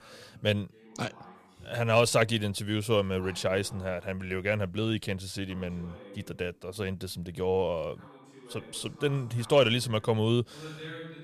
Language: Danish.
men Ej. han har også sagt i et interview så med Rich Eisen her, at han ville jo gerne have blevet i Kansas City, men dit og dat, og så endte det, som det gjorde, og, så, så den historie, der ligesom er kommet ud,